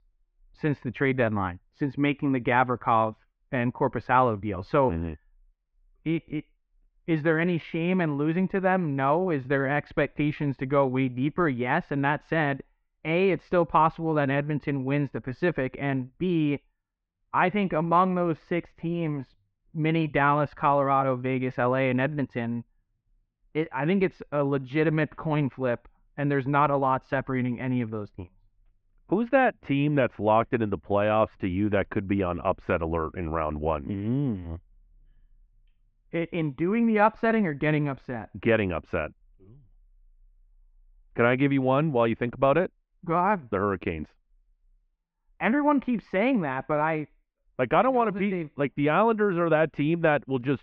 since the trade deadline, since making the Gavrikov and Corpusalo deal. So, mm-hmm. it, it, is there any shame in losing to them? No. Is there expectations to go way deeper? Yes. And that said, a it's still possible that Edmonton wins the Pacific, and b I think among those six teams mini dallas colorado vegas la and edmonton it, i think it's a legitimate coin flip and there's not a lot separating any of those teams who's that team that's locked in the playoffs to you that could be on upset alert in round one mm. it, in doing the upsetting or getting upset getting upset can i give you one while you think about it God. the hurricanes everyone keeps saying that but i like I don't you know, want to be like the Islanders are that team that will just